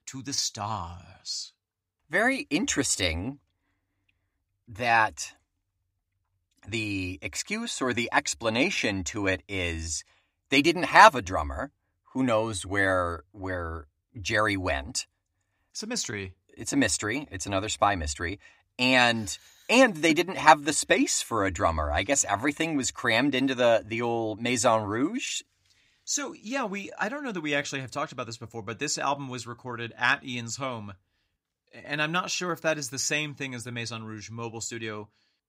to the stars. Very interesting that the excuse or the explanation to it is they didn't have a drummer who knows where, where Jerry went. It's a mystery. It's a mystery. It's another spy mystery. And. And they didn't have the space for a drummer. I guess everything was crammed into the the old Maison Rouge. So yeah, we I don't know that we actually have talked about this before, but this album was recorded at Ian's home. And I'm not sure if that is the same thing as the Maison Rouge mobile studio,